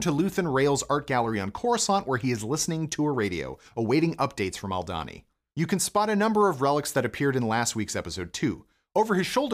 to Luthan Rail's art gallery on Coruscant, where he is listening to a radio, awaiting updates from Aldani. You can spot a number of relics that appeared in last week's episode 2. Over his